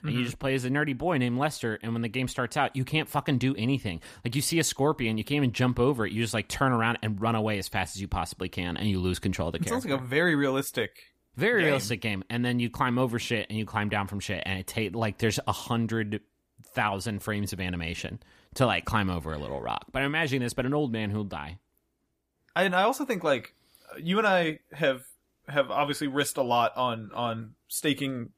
And you just play as a nerdy boy named Lester, and when the game starts out, you can't fucking do anything. Like you see a scorpion, you can't even jump over it, you just like turn around and run away as fast as you possibly can, and you lose control of the it character. It sounds like a very realistic very game. realistic game. And then you climb over shit and you climb down from shit and it takes like there's a hundred thousand frames of animation to like climb over a little rock. But I'm imagining this, but an old man who'll die. I, and I also think like you and I have have obviously risked a lot on on staking